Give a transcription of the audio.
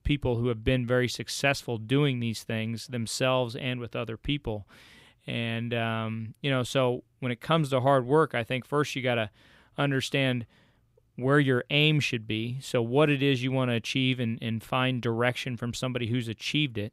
people who have been very successful doing these things themselves and with other people. and, um, you know, so when it comes to hard work, i think first you gotta understand where your aim should be, so what it is you want to achieve and, and find direction from somebody who's achieved